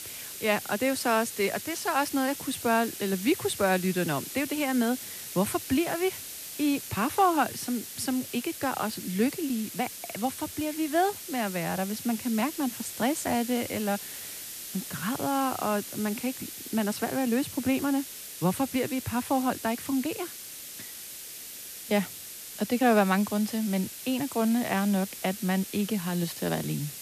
Ja, og det er jo så også det, og det er så også noget jeg kunne spørge eller vi kunne spørge lytterne om. Det er jo det her med hvorfor bliver vi i parforhold, som, som ikke gør os lykkelige, Hvad, hvorfor bliver vi ved med at være der? Hvis man kan mærke, at man får stress af det, eller man græder, og man kan har svært ved at løse problemerne, hvorfor bliver vi i parforhold, der ikke fungerer? Ja, og det kan der jo være mange grunde til, men en af grundene er nok, at man ikke har lyst til at være alene.